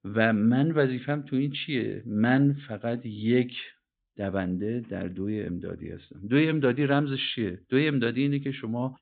و من وظیفم تو این چیه؟ من فقط یک دونده در دوی امدادی هستم دوی امدادی رمزش چیه؟ دوی امدادی اینه که شما